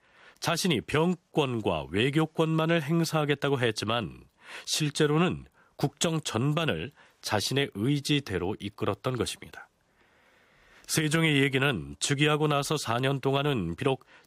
자신이 병권과 외교권만을 행사하겠다고 했지만 실제로는 국정 전반을 자신의 의지대로 이끌었던 것입니다. 세종의 얘기는 즉위하고 나서 4년 동안은 비록